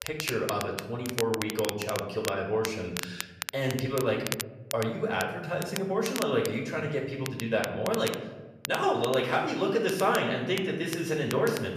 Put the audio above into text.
picture of a 24 week old child killed by abortion and people are like are you advertising abortion like are you trying to get people to do that more like no like how do you look at the sign and think that this is an endorsement